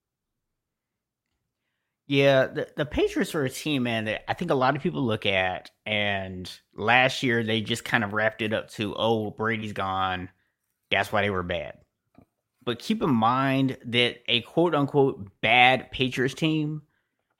Yeah, the the Patriots are a team, man, that I think a lot of people look at. And last year they just kind of wrapped it up to, oh, Brady's gone. That's why they were bad. But keep in mind that a quote unquote bad Patriots team